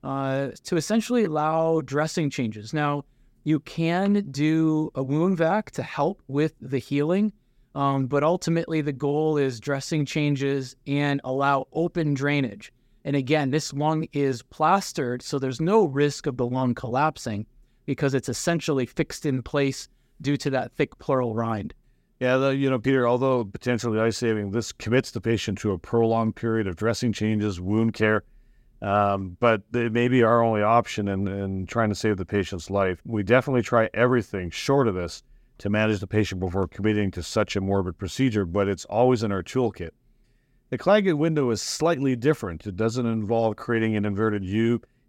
to essentially allow dressing changes. Now, you can do a wound vac to help with the healing, um, but ultimately, the goal is dressing changes and allow open drainage. And again, this lung is plastered, so there's no risk of the lung collapsing because it's essentially fixed in place due to that thick pleural rind. Yeah, the, you know, Peter, although potentially life saving this commits the patient to a prolonged period of dressing changes, wound care, um, but it may be our only option in, in trying to save the patient's life. We definitely try everything short of this to manage the patient before committing to such a morbid procedure, but it's always in our toolkit the claggett window is slightly different it doesn't involve creating an inverted u